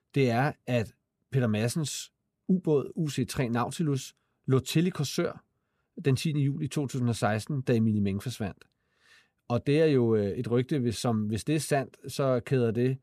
det er, at Peter Massens ubåd UC-3 Nautilus lå til i Korsør den 10. juli 2016, da Emilie Meng forsvandt. Og det er jo et rygte, som, hvis det er sandt, så kæder det